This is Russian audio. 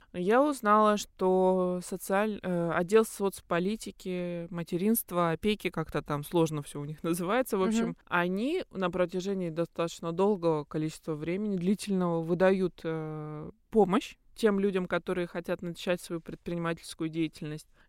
Я узнала, что социаль... отдел соцполитики, материнство, опеки, как-то там сложно все у них называется, в общем, угу. они на протяжении достаточно долгого количества времени длительного выдают э, помощь тем людям которые хотят начать свою предпринимательскую деятельность